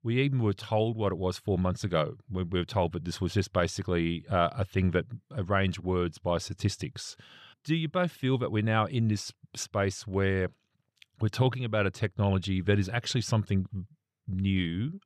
we even were told what it was four months ago. When we were told that this was just basically uh, a thing that arranged words by statistics. Do you both feel that we're now in this space where? We're talking about a technology that is actually something new